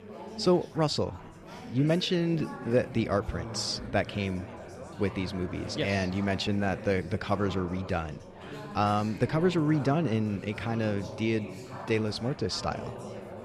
So, Russell, you mentioned that the art prints that came with these movies, yes. and you mentioned that the covers were redone. The covers were redone. Um, redone in a kind of Dia de los Muertos style.